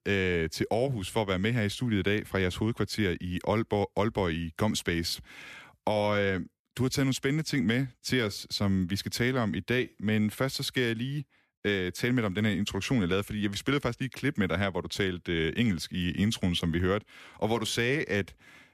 øh, til Aarhus for at være med her i studiet i dag fra jeres hovedkvarter i Aalborg, Aalborg i Gomspace. Og øh, du har taget nogle spændende ting med til os, som vi skal tale om i dag, men først så skal jeg lige tale med dig om den her introduktion, jeg lavede, fordi ja, vi spillede faktisk lige et klip med dig her, hvor du talte øh, engelsk i introen, som vi hørte, og hvor du sagde, at